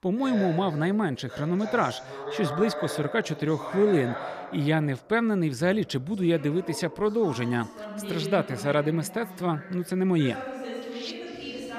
по-моєму, мав найменший хронометраж, щось близько 44 хвилин. І я не впевнений, взагалі, чи буду я дивитися продовження страждати заради мистецтва ну це не моє.